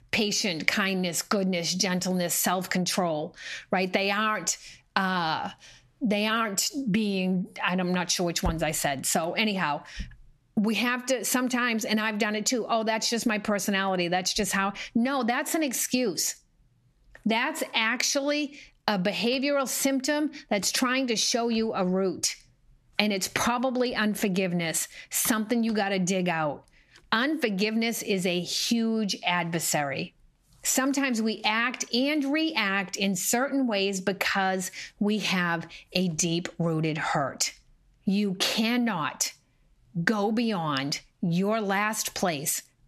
patient, kindness, goodness, gentleness, self control, right? They aren't, uh, they aren't being, I'm not sure which ones I said. So, anyhow, we have to sometimes, and I've done it too. Oh, that's just my personality. That's just how, no, that's an excuse. That's actually a behavioral symptom that's trying to show you a root. And it's probably unforgiveness, something you got to dig out. Unforgiveness is a huge adversary. Sometimes we act and react in certain ways because we have a deep rooted hurt. You cannot go beyond your last place